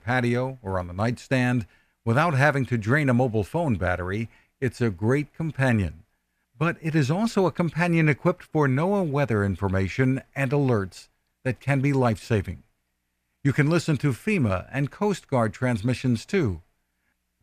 patio or on the nightstand, Without having to drain a mobile phone battery, it's a great companion. But it is also a companion equipped for NOAA weather information and alerts that can be life saving. You can listen to FEMA and Coast Guard transmissions too.